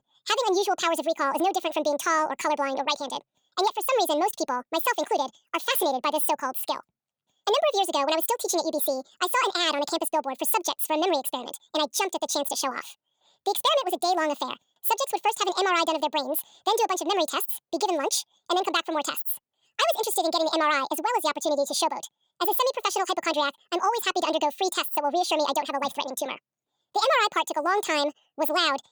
Having unusual powers of recall is no different from being tall or colorblind or right handed. And yet, for some reason, most people, myself included, are fascinated by this so called skill. A number of years ago, when I was still teaching at UBC, I saw an ad on a campus billboard for subjects for a memory experiment, and I jumped at the chance to show off. The experiment was a day long affair. Subjects would first have an MRI done of their brains, then do a bunch of memory tests, be given lunch, and then come back for more tests. I was interested in getting the MRI as well as the opportunity to showboat. As a semi professional hypochondriac, I'm always happy to undergo free tests that will reassure me I don't have a life threatening tumor. The MRI part took a long time, was loud,